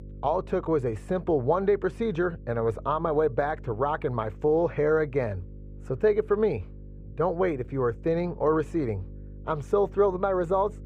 All it took was a simple one day procedure, and I was on my way back to rocking my full hair again. So, take it from me. Don't wait if you are thinning or receding. I'm so thrilled with my results.